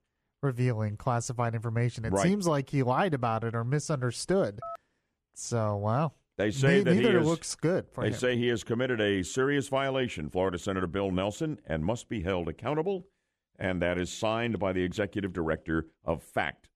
revealing classified information. It right. seems like he lied about it or misunderstood. So wow, they say ne- that either looks good. For they him. say he has committed a serious violation, Florida Senator Bill Nelson, and must be held accountable and that is signed by the executive director of fact,